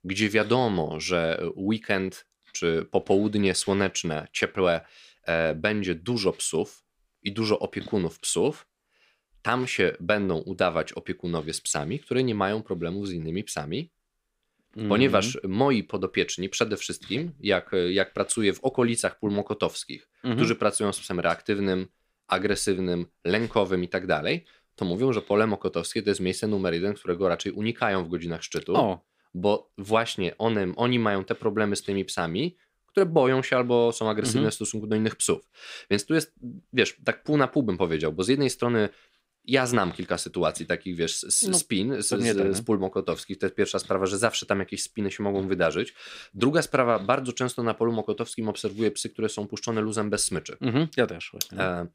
gdzie wiadomo, że weekend czy popołudnie słoneczne, ciepłe będzie dużo psów i dużo opiekunów psów, tam się będą udawać opiekunowie z psami, które nie mają problemów z innymi psami, mm. ponieważ moi podopieczni przede wszystkim, jak, jak pracuję w okolicach pól mokotowskich, mm. którzy pracują z psem reaktywnym, agresywnym, lękowym i tak dalej, to mówią, że pole mokotowskie to jest miejsce numer jeden, którego raczej unikają w godzinach szczytu, o. bo właśnie one, oni mają te problemy z tymi psami, które boją się albo są agresywne mm. w stosunku do innych psów. Więc tu jest, wiesz, tak pół na pół bym powiedział, bo z jednej strony. Ja znam kilka sytuacji takich, wiesz, z no, spin z, nie z, nie z, z pól mokotowskich. To jest pierwsza sprawa, że zawsze tam jakieś spiny się mogą wydarzyć. Druga sprawa, bardzo często na polu mokotowskim obserwuję psy, które są puszczone luzem bez smyczy. Mhm, ja też. Właśnie. E,